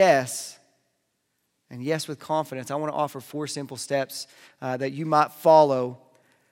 and yes with confidence, I want to offer four simple steps uh, that you might follow